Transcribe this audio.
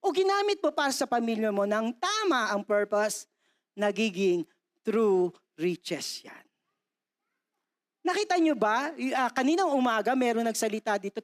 o ginamit mo para sa pamilya mo nang tama ang purpose, nagiging true riches yan. Nakita nyo ba, kaninang umaga, meron nagsalita dito